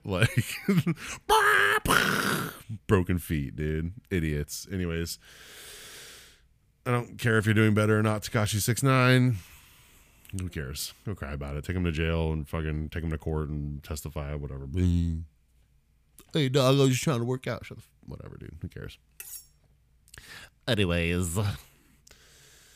like broken feet dude idiots anyways I don't care if you're doing better or not, Takashi six nine. Who cares? Go cry about it. Take him to jail and fucking take him to court and testify, or whatever. Mm. Hey, dog, I was just trying to work out. Whatever, dude. Who cares? Anyways,